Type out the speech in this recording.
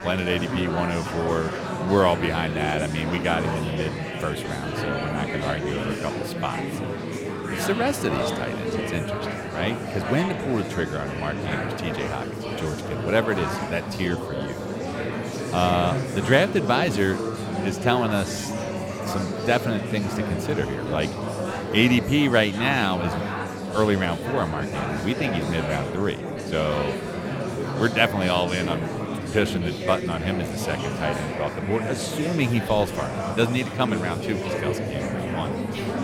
Blended ADP, mm-hmm. 104. We're all behind that. I mean, we got him in the mid first round, so we're not going to argue over a couple spots. Mm-mm. It's the rest of these tight ends. It's interesting, right? Because when to pull the trigger on a Mark Andrews, TJ Hawkins, a George Kittle, whatever it is, that tier for you. uh, The draft advisor is telling us some definite things to consider here. Like ADP right now is early round four on Mark Andrews. We think he's mid round three. So we're definitely all in on. Pushing the button on him Is the second tight end to go off the board, assuming he falls far enough, it doesn't need to come in round two because Kelsey came in round one.